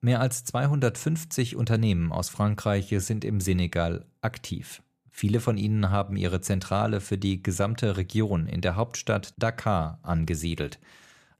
Mehr als 250 Unternehmen aus Frankreich sind im Senegal aktiv. Viele von ihnen haben ihre Zentrale für die gesamte Region in der Hauptstadt Dakar angesiedelt.